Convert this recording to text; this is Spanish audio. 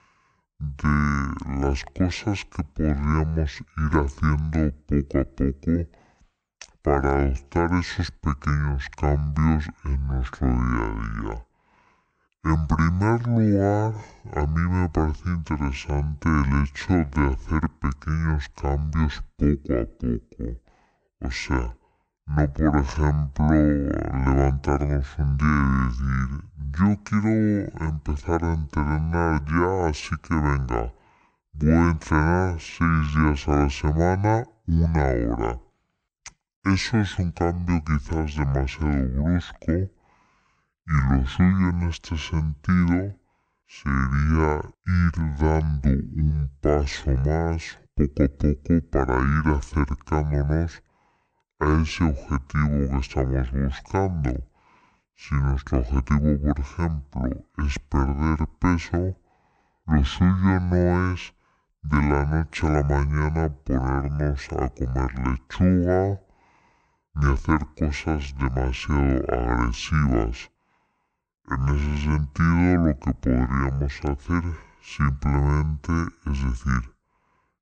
de las cosas que podríamos ir haciendo poco a poco para adoptar esos pequeños cambios en nuestro día a día. En primer lugar, a mí me parece interesante el hecho de hacer pequeños cambios poco a poco. O sea, no, por ejemplo, levantarnos un día y decir, yo quiero empezar a entrenar ya, así que venga, voy a entrenar seis días a la semana, una hora. Eso es un cambio quizás demasiado brusco y lo suyo en este sentido sería ir dando un paso más, poco a poco, para ir acercándonos a ese objetivo que estamos buscando. Si nuestro objetivo, por ejemplo, es perder peso, lo suyo no es de la noche a la mañana ponernos a comer lechuga ni hacer cosas demasiado agresivas. En ese sentido, lo que podríamos hacer simplemente es decir,